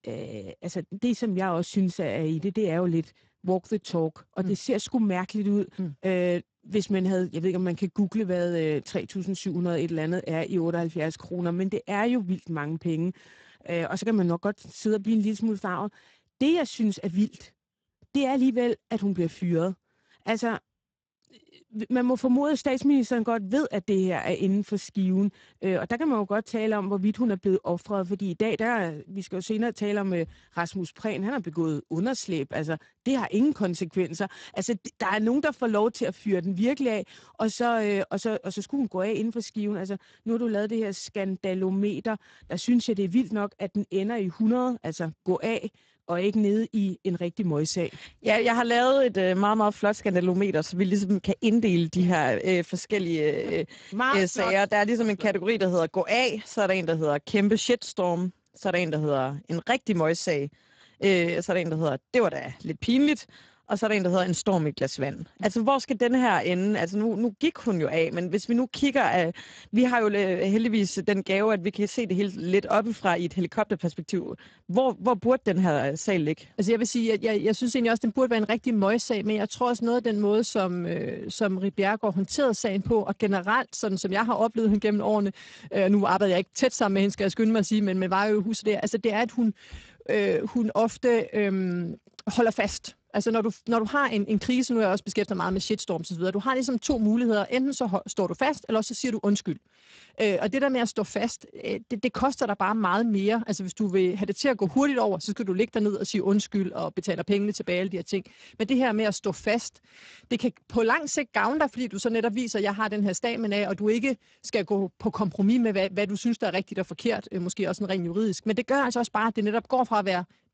øh, altså det, som jeg også synes er, er i det, det er jo lidt walk the talk. Og mm. det ser sgu mærkeligt ud, mm. øh, hvis man havde. Jeg ved ikke, om man kan google, hvad 3.700 et eller andet er i 78 kroner, men det er jo vildt mange penge. Øh, og så kan man nok godt sidde og blive en lille smule farvet. Det, jeg synes er vildt, det er alligevel, at hun bliver fyret. Altså, man må formode, at statsministeren godt ved, at det her er inden for skiven. Øh, og der kan man jo godt tale om, hvorvidt hun er blevet offret. Fordi i dag, der, er, vi skal jo senere tale om øh, Rasmus Prehn, han har begået underslæb. Altså, det har ingen konsekvenser. Altså, der er nogen, der får lov til at fyre den virkelig af. Og så, øh, og, så og så skulle hun gå af inden for skiven. Altså, nu har du lavet det her skandalometer. Der synes jeg, det er vildt nok, at den ender i 100. Altså, gå af og ikke nede i en rigtig møgssag. Ja, jeg har lavet et øh, meget, meget flot skandalometer, så vi ligesom kan inddele de her øh, forskellige øh, sager. Flot. Der er ligesom en kategori, der hedder gå af, så er der en, der hedder kæmpe shitstorm, så er der en, der hedder en rigtig møgssag, øh, så er der en, der hedder det var da lidt pinligt, og så er der en, der hedder en storm i glas vand. Altså, hvor skal den her ende? Altså, nu, nu, gik hun jo af, men hvis vi nu kigger af... Vi har jo heldigvis den gave, at vi kan se det helt lidt oppefra i et helikopterperspektiv. Hvor, hvor burde den her sag ligge? Altså, jeg vil sige, jeg, jeg synes egentlig også, at den burde være en rigtig møg-sag, men jeg tror også noget af den måde, som, øh, som Rit håndterede sagen på, og generelt, sådan, som jeg har oplevet hende gennem årene, øh, nu arbejder jeg ikke tæt sammen med hende, skal jeg skynde mig at sige, men, men var jo huset der, altså, det er, at hun, øh, hun ofte... Øh, holder fast. Altså når, du, når du har en, en krise, nu er jeg også beskæftiget meget med shitstorm videre, du har ligesom to muligheder. Enten så står du fast, eller også så siger du undskyld. Øh, og det der med at stå fast, det, det koster dig bare meget mere. Altså hvis du vil have det til at gå hurtigt over, så skal du ligge dernede og sige undskyld og betale pengene tilbage, alle de her ting. Men det her med at stå fast, det kan på lang sigt gavne dig, fordi du så netop viser, at jeg har den her stand af, og du ikke skal gå på kompromis med, hvad, hvad du synes, der er rigtigt og forkert, øh, måske også sådan rent juridisk. Men det gør altså også bare, at det netop går fra at være.